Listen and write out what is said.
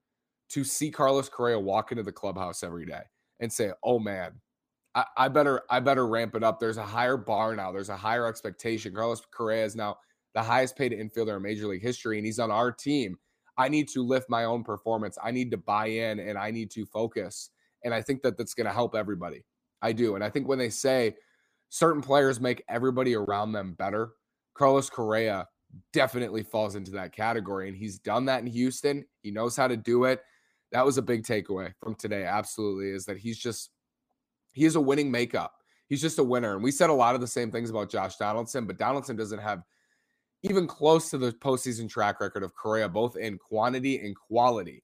To see Carlos Correa walk into the clubhouse every day and say, "Oh man, I, I better, I better ramp it up." There's a higher bar now. There's a higher expectation. Carlos Correa is now the highest paid infielder in Major League history, and he's on our team. I need to lift my own performance. I need to buy in, and I need to focus. And I think that that's going to help everybody. I do, and I think when they say certain players make everybody around them better, Carlos Correa definitely falls into that category, and he's done that in Houston. He knows how to do it that was a big takeaway from today absolutely is that he's just he is a winning makeup he's just a winner and we said a lot of the same things about josh donaldson but donaldson doesn't have even close to the postseason track record of Correa, both in quantity and quality